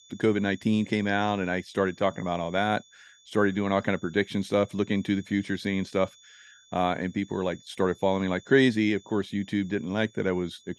the COVID nineteen came out, and I started talking about all that. Started doing all kind of prediction stuff, looking to the future, seeing stuff, uh, and people were like started following me like crazy. Of course, YouTube didn't like that I was